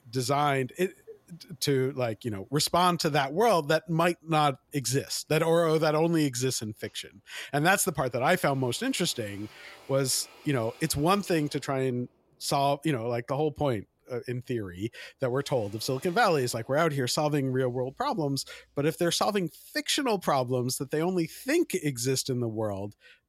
designed. It, to like you know respond to that world that might not exist that oro or that only exists in fiction and that's the part that i found most interesting was you know it's one thing to try and solve you know like the whole point uh, in theory that we're told of silicon valley is like we're out here solving real world problems but if they're solving fictional problems that they only think exist in the world